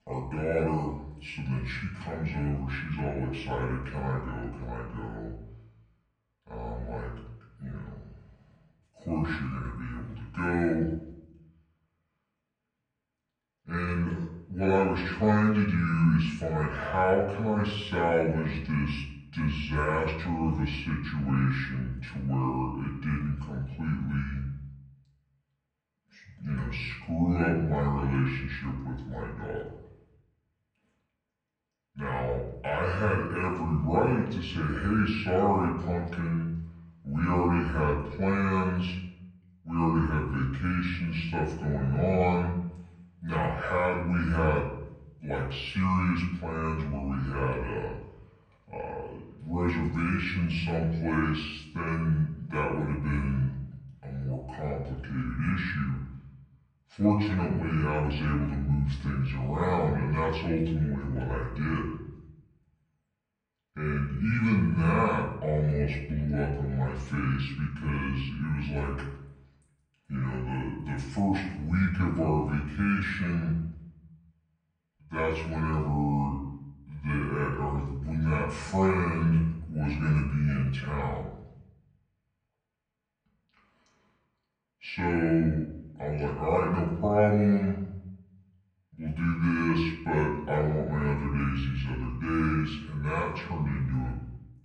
our daughter. So then she comes over. She's all excited. Can I go? Can I go? And I'm like, you know, of course you're going to be able to go. And what I was trying to do is find how can I salvage this disaster of a situation to where it didn't completely, you know, screw up my relationship with my daughter. Now I had every right to say, hey, sorry, Pumpkin. We already had plans. We already have vacation stuff going on. Now had we had like serious plans where we had a, a reservation someplace, then that would have been a more complicated issue. Fortunately, I was able to move things around, and that's ultimately what I did. And even that almost blew up in my face because it was like, you know, the, the first week of our vacation, that's whenever the, or when that friend was going to be in town. So I was like, all right, no problem. We'll do this, but I want my other days, these other days. And that turned into a